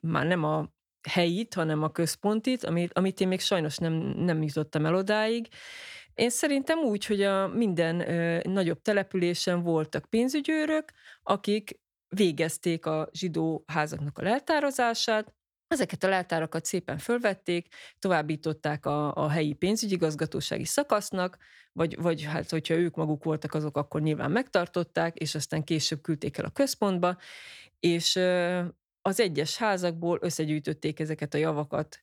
már nem a helyit, hanem a központit, amit, amit, én még sajnos nem, nem jutottam el odáig. Én szerintem úgy, hogy a minden ö, nagyobb településen voltak pénzügyőrök, akik végezték a zsidó házaknak a leltározását, Ezeket a leltárakat szépen fölvették, továbbították a, a helyi pénzügyi szakasznak, vagy, vagy hát, hogyha ők maguk voltak azok, akkor nyilván megtartották, és aztán később küldték el a központba, és ö, az egyes házakból összegyűjtötték ezeket a javakat